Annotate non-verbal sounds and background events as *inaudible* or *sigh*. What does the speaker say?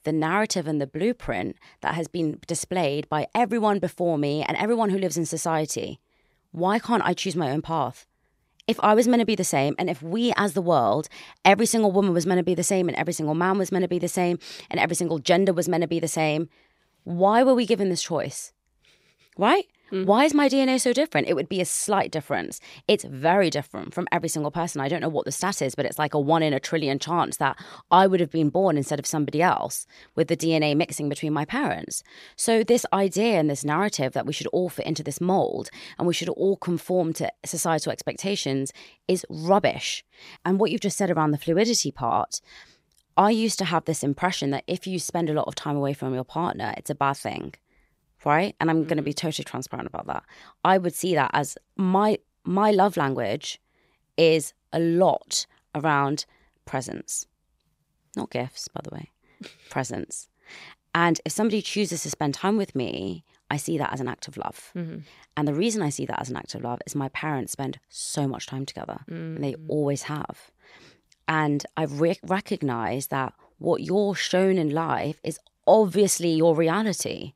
the narrative and the blueprint that has been displayed by everyone before me and everyone who lives in society. Why can't I choose my own path? If I was meant to be the same, and if we as the world, every single woman was meant to be the same, and every single man was meant to be the same, and every single gender was meant to be the same, why were we given this choice? Right? Mm-hmm. Why is my DNA so different? It would be a slight difference. It's very different from every single person. I don't know what the stat is, but it's like a one in a trillion chance that I would have been born instead of somebody else with the DNA mixing between my parents. So, this idea and this narrative that we should all fit into this mold and we should all conform to societal expectations is rubbish. And what you've just said around the fluidity part, I used to have this impression that if you spend a lot of time away from your partner, it's a bad thing. Right. And I'm mm-hmm. going to be totally transparent about that. I would see that as my, my love language is a lot around presence, not gifts, by the way, *laughs* presence. And if somebody chooses to spend time with me, I see that as an act of love. Mm-hmm. And the reason I see that as an act of love is my parents spend so much time together mm-hmm. and they always have. And I've re- recognized that what you're shown in life is obviously your reality.